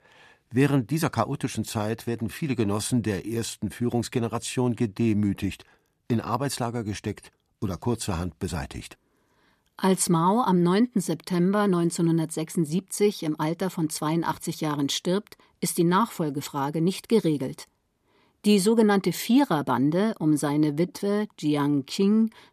Während dieser chaotischen Zeit werden viele Genossen der ersten Führungsgeneration gedemütigt, in Arbeitslager gesteckt oder kurzerhand beseitigt. Als Mao am 9. September 1976 im Alter von 82 Jahren stirbt, ist die Nachfolgefrage nicht geregelt. Die sogenannte Viererbande um seine Witwe Jiang Qing